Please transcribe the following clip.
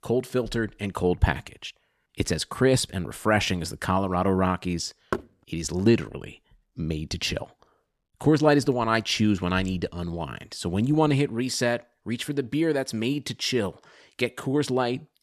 cold filtered, and cold packaged. It's as crisp and refreshing as the Colorado Rockies. It is literally made to chill. Coors Light is the one I choose when I need to unwind. So when you want to hit reset, reach for the beer that's made to chill. Get Coors Light